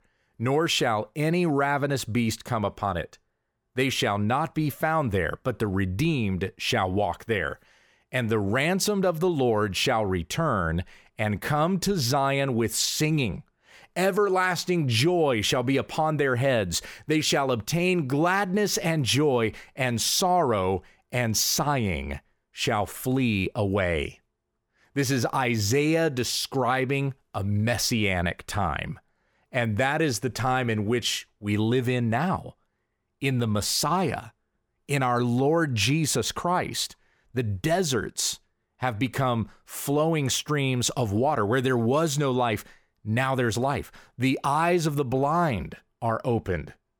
nor shall any ravenous beast come upon it. They shall not be found there, but the redeemed shall walk there. And the ransomed of the Lord shall return and come to Zion with singing. Everlasting joy shall be upon their heads. They shall obtain gladness and joy, and sorrow and sighing shall flee away. This is Isaiah describing a messianic time. And that is the time in which we live in now, in the Messiah, in our Lord Jesus Christ. The deserts have become flowing streams of water. Where there was no life, now there's life. The eyes of the blind are opened.